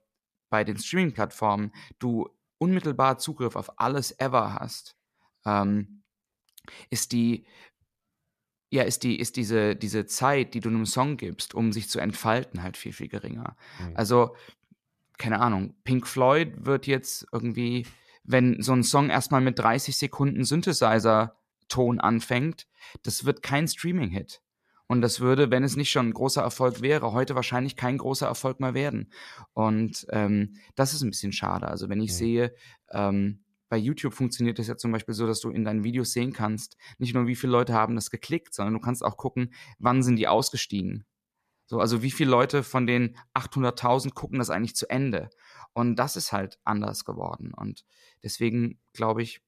bei den Streaming-Plattformen, du unmittelbar Zugriff auf alles Ever hast, ähm, ist die, ja, ist die, ist diese, diese Zeit, die du einem Song gibst, um sich zu entfalten, halt viel, viel geringer. Mhm. Also, keine Ahnung, Pink Floyd wird jetzt irgendwie, wenn so ein Song erstmal mit 30 Sekunden Synthesizer-Ton anfängt, das wird kein Streaming-Hit. Und das würde, wenn es nicht schon ein großer Erfolg wäre, heute wahrscheinlich kein großer Erfolg mehr werden. Und ähm, das ist ein bisschen schade. Also wenn ich ja. sehe, ähm, bei YouTube funktioniert das ja zum Beispiel so, dass du in deinen Videos sehen kannst, nicht nur wie viele Leute haben das geklickt, sondern du kannst auch gucken, wann sind die ausgestiegen. So also wie viele Leute von den 800.000 gucken das eigentlich zu Ende? Und das ist halt anders geworden. Und deswegen glaube ich